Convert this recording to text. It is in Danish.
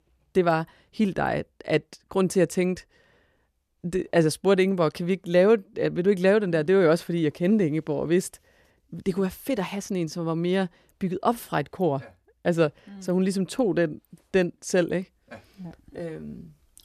Det var helt dig, at, at grund til at tænke, det, altså spørgt Ingeborg, kan vi, lave, kan vi ikke lave? vil du ikke lave den der? Det var jo også, fordi jeg kendte Ingeborg. Og vidste, det kunne være fedt at have sådan en, som var mere bygget op fra et kor. Ja. Altså, mm. Så hun ligesom tog den, den selv, ikke? Ja. Ja. Øhm.